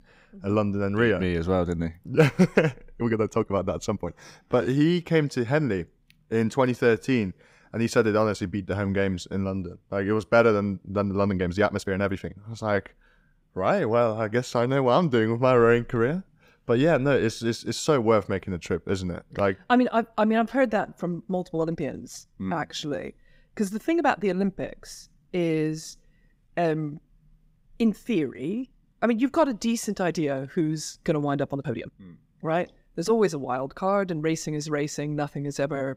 uh, london and rio me as well didn't he we're gonna talk about that at some point but he came to henley in 2013 and he said it honestly beat the home games in London. Like it was better than, than the London games, the atmosphere and everything. I was like, right, well, I guess I know what I'm doing with my rowing career. But yeah, no, it's, it's, it's so worth making the trip, isn't it? Like, I mean, I've, I mean, I've heard that from multiple Olympians mm. actually. Because the thing about the Olympics is, um, in theory, I mean, you've got a decent idea who's going to wind up on the podium, mm. right? There's always a wild card, and racing is racing. Nothing is ever.